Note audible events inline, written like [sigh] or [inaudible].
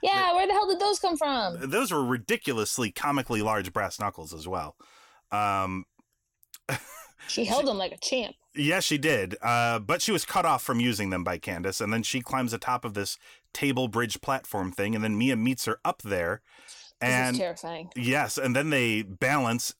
yeah, the, where the hell did those come from? Those were ridiculously, comically large brass knuckles as well. Um She held [laughs] she, them like a champ. Yes, yeah, she did. Uh But she was cut off from using them by Candace, and then she climbs the top of this table bridge platform thing, and then Mia meets her up there. This and is terrifying. Yes, and then they balance